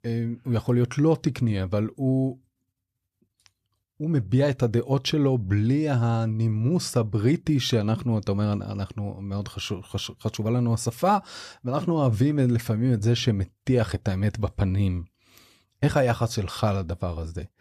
הוא יכול להיות לא תקני, אבל הוא... הוא מביע את הדעות שלו בלי הנימוס הבריטי שאנחנו, אתה אומר, אנחנו, מאוד חשוב, חשוב, חשובה לנו השפה, ואנחנו אוהבים לפעמים את זה שמטיח את האמת בפנים. איך היחס שלך לדבר הזה?